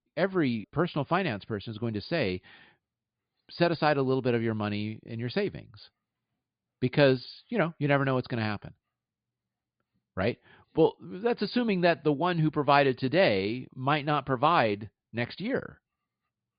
Every personal finance person is going to say, Set aside a little bit of your money and your savings. Because, you know, you never know what's going to happen. Right? Well, that's assuming that the one who provided today might not provide next year.